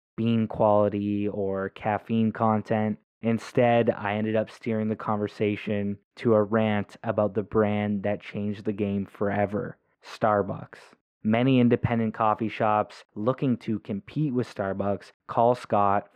Bean quality or caffeine content. Instead, I ended up steering the conversation to a rant about the brand that changed the game forever Starbucks. Many independent coffee shops looking to compete with Starbucks call Scott